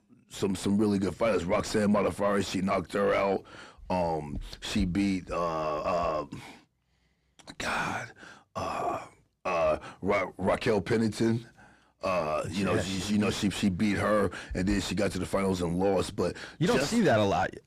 some, some really good fighters, Roxanne Mottafari, She knocked her out. Um, she beat uh, uh, God. uh. Uh, Ra- Raquel Pennington, uh, you know, yeah, you, she, you know, did. she she beat her, and then she got to the finals and lost. But you just, don't see that a lot.